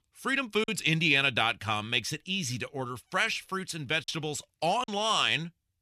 FreedomFoodsIndiana.com makes it easy to order fresh fruits and vegetables online